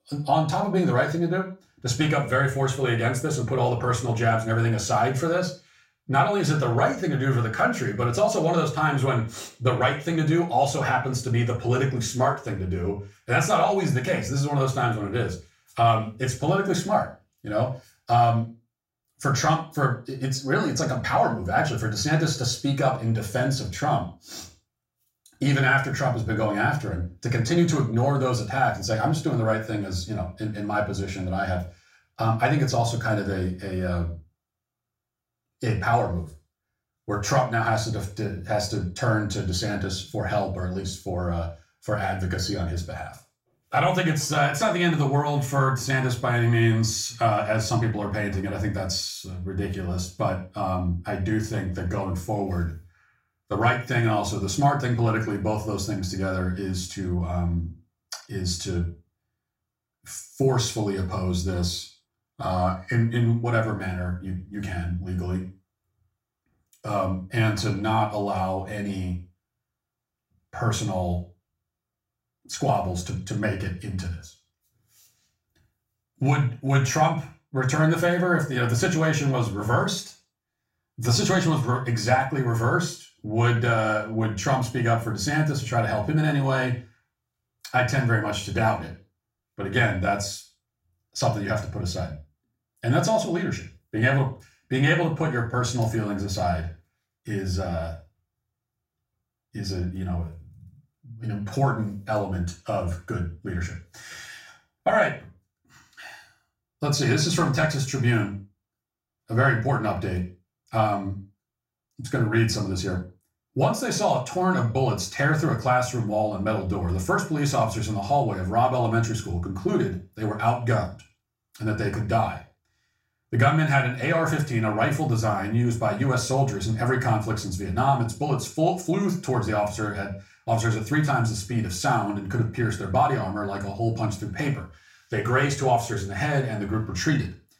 on top of being the right thing to do, to speak up very forcefully against this and put all the personal jabs and everything aside for this. Not only is it the right thing to do for the country, but it's also one of those times when the right thing to do also happens to be the politically smart thing to do. And that's not always the case. This is one of those times when it is. Um, it's politically smart, you know? Um, For Trump, for it's really it's like a power move actually for DeSantis to speak up in defense of Trump, even after Trump has been going after him, to continue to ignore those attacks and say I'm just doing the right thing as you know in, in my position that I have. Um, I think it's also kind of a a, uh, a power move where Trump now has to, def- to has to turn to DeSantis for help or at least for uh, for advocacy on his behalf. I don't think it's, uh, it's not the end of the world for DeSantis by any means, uh, as some people are painting it. I think that's uh, ridiculous, but um, I do think that going forward, the right thing and also the smart thing politically, both of those things together is to, um, is to forcefully oppose this uh, in in whatever manner you, you can legally um, and to not allow any personal squabbles to, to make it into this would would Trump return the favor if the, you know, the situation was reversed the situation was re- exactly reversed would uh, would Trump speak up for DeSantis to try to help him in any way I tend very much to doubt it but again that's something you have to put aside and that's also leadership being able to being able to put your personal feelings aside is uh, is a you know a an important element of good leadership. All right. Let's see. This is from the Texas Tribune. A very important update. Um it's going to read some of this here. Once they saw a torrent of bullets tear through a classroom wall and metal door, the first police officers in the hallway of rob Elementary School concluded they were outgunned and that they could die. The gunman had an AR 15, a rifle design used by U.S. soldiers in every conflict since Vietnam. Its bullets flew towards the officer at, officers at three times the speed of sound and could have pierced their body armor like a hole punched through paper. They grazed two officers in the head and the group retreated.